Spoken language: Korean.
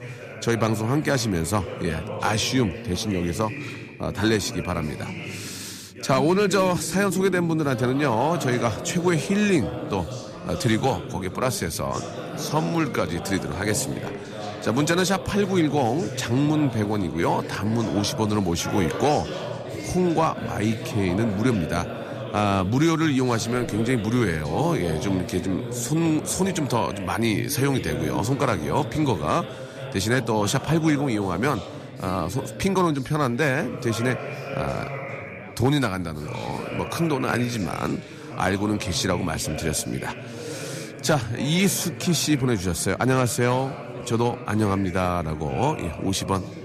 저희 방송 함께 하시면서 예. 아쉬움 대신 여기서. 달래시기 바랍니다 자 오늘 저 사연 소개된 분들한테는요 저희가 최고의 힐링 또 드리고 거기에 플러스해서 선물까지 드리도록 하겠습니다 자 문자는 샵8910 장문 100원이고요 단문 50원으로 모시고 있고 콩과 마이케인은 무료입니다 아 무료를 이용하시면 굉장히 무료예요. 예, 좀 이렇게 좀손 손이 좀더 많이 사용이 되고요. 손가락이요, 핑거가 대신에 또샵8910 이용하면 아, 핑거는 좀 편한데 대신에 아 돈이 나간다는 거, 뭐큰 돈은 아니지만 알고는 계시라고 말씀드렸습니다. 자, 이스키 씨 보내주셨어요. 안녕하세요. 저도 안녕합니다라고 5 0원